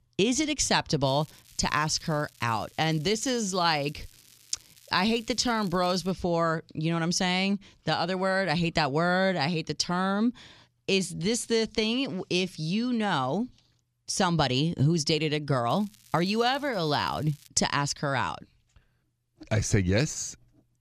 Is it acceptable to ask her out? And this is like..." i hate the term bros before you know what i'm saying the other word i hate that word i hate the term is this the thing if you know somebody who's dated a girl are you ever allowed to ask her out i say yes